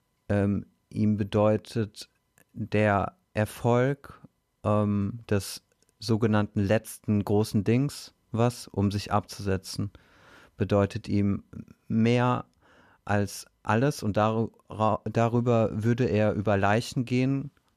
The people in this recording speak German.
ähm, ihm bedeutet der Erfolg ähm, des sogenannten letzten großen Dings, was um sich abzusetzen, bedeutet ihm mehr als alles. Und dar- ra- darüber würde er über Leichen gehen